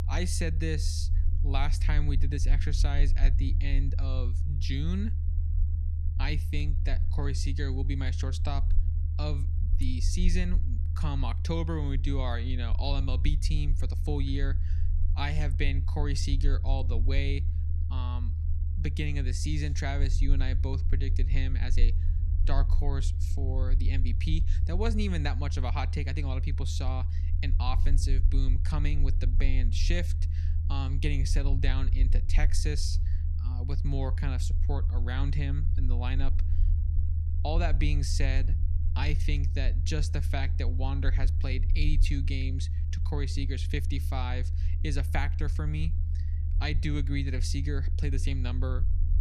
I said this last time we did this exercise at the end of June. I think that Corey Seager will be my shortstop of the season. Come October when we do our, you know, all MLB team for the full year. I have been Corey Seager all the way. Um, beginning of the season, Travis, you and I both predicted him as a Dark horse for the MVP. That wasn't even that much of a hot take. I think a lot of people saw an offensive boom coming with the band shift, um, getting settled down into Texas uh, with more kind of support around him in the lineup. All that being said, I think that just the fact that Wander has played 82 games to Corey Seager's 55 is a factor for me. I do agree that if Seager played the same number